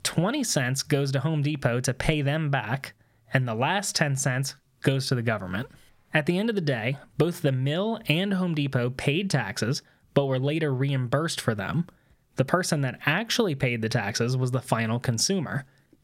20 cents goes to Home Depot to pay them back. And the last 10 cents goes to the government. At the end of the day, both the mill and Home Depot paid taxes, but were later reimbursed for them. The person that actually paid the taxes was the final consumer.